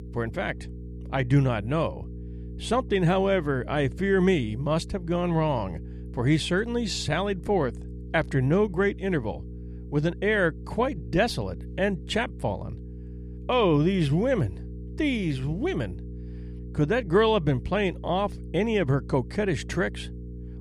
for in fact, I do not know. Something, however, I fear me must have gone wrong, for he certainly sallied forth after no great interval. With an air quite desolate and chapfallen. Oh, these women, these women! Could that girl have been playing off any of her coquettish tricks?